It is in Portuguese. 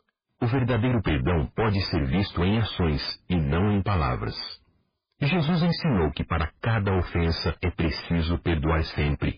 O verdadeiro perdão pode ser visto em ações e não em palavras. Jesus ensinou que para cada ofensa é preciso perdoar sempre